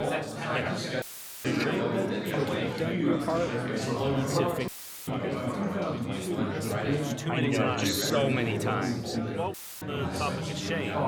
you know assuage his shame then fuck it you've done your part and he needs to figure stuff on his end we've used the word assuage too many I know, times just so many times while on the topic of shame